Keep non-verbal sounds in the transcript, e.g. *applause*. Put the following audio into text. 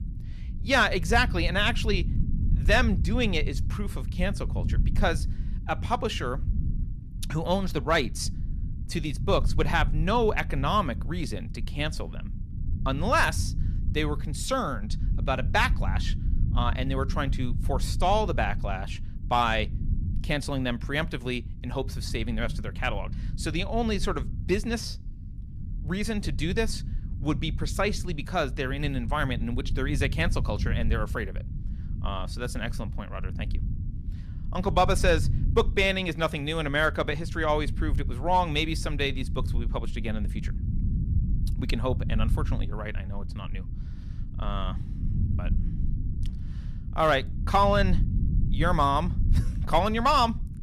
Yeah, exactly. And actually, them doing it is proof of cancel culture because a publisher who owns the rights to these books would have no economic reason to cancel them unless they were concerned about a backlash uh, and they were trying to forestall the backlash by. Canceling them preemptively in hopes of saving the rest of their catalog. So, the only sort of business reason to do this would be precisely because they're in an environment in which there is a cancel culture and they're afraid of it. Uh, so, that's an excellent point, Roger. Thank you. Uncle Bubba says, Book banning is nothing new in America, but history always proved it was wrong. Maybe someday these books will be published again in the future. We can hope, and unfortunately, you're right. I know it's not new. Uh, but, all right, Colin. Your mom *laughs* calling your mom.